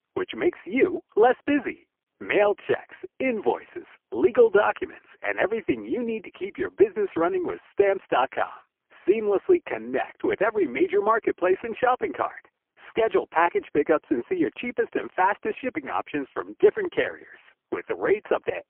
which makes you less busy Mail checks, invoices, legal documents, and everything you need to keep your business running with Stamps.com. Seamlessly connect with every major marketplace and shopping cart. Schedule package pickups and see your cheapest and fastest shipping options from different carriers. With rates up to